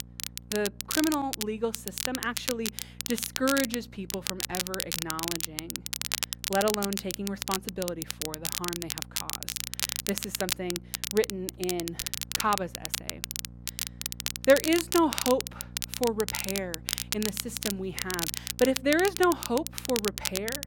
the criminal legal system actually discourages people from ever acknowledging, let alone taking responsibility for, the harm they have caused. This is something written in kaba's essay there is no hope for repair in the system we have but if there is no hope for repair